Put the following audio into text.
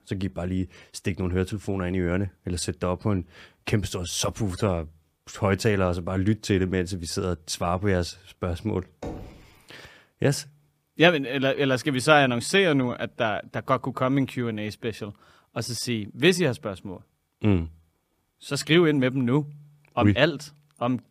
Så kan I bare lige stikke nogle høretelefoner ind i ørerne, eller sætte dig op på en kæmpe stor subwoofer, og så bare lytte til det, mens vi sidder og svarer på jeres spørgsmål. Yes? Ja, men, eller, eller skal vi så annoncere nu, at der, der godt kunne komme en Q&A special, og så sige, hvis I har spørgsmål, mm. Så skriv ind med dem nu om oui. alt. Om